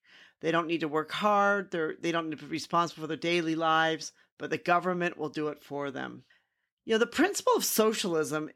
they don't need to work hard, they don't need to be responsible for their daily lives, but the government will do it for them. You know the principle of socialism